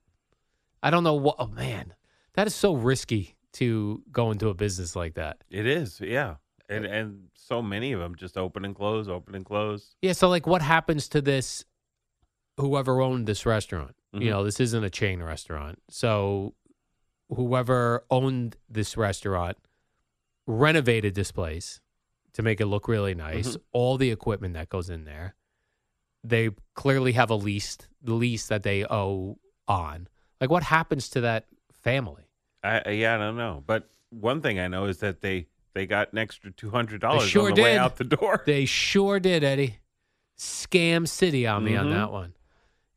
I don't know what. Oh man, that is so risky to go into a business like that. It is, yeah. And uh, and so many of them just open and close, open and close. Yeah, so like what happens to this whoever owned this restaurant? Mm-hmm. You know, this isn't a chain restaurant. So whoever owned this restaurant renovated this place to make it look really nice. Mm-hmm. All the equipment that goes in there, they clearly have a lease, the lease that they owe on. Like what happens to that family? I, yeah, I don't know, but one thing I know is that they they got an extra two hundred dollars sure on the did. way out the door. They sure did, Eddie. Scam city on mm-hmm. me on that one.